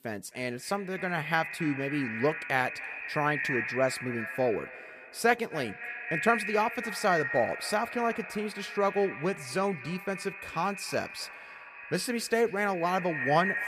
and it's something they're going to have to maybe look at trying to address moving forward. Secondly, in terms of the offensive side of the ball, South Carolina continues to struggle with zone defensive concepts. Mississippi State ran a lot of a